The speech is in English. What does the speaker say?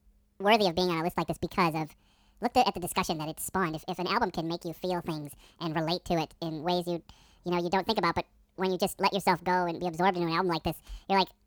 worthy of being on a list like this because of look at the discussion that it spawned if if an album can make you feel things and relate to it in ways you you know, you don't think about but when you just let yourself go and be absorbed into an album like this you're like